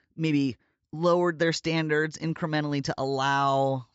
Maybe lowered their standards incrementally to allow